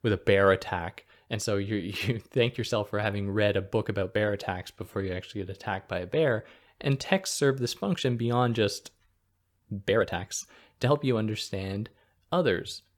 with a bear attack. And so, you, you thank yourself for having read a book about bear attacks before you actually get attacked by a bear. And texts serve this function beyond just bear attacks to help you understand others,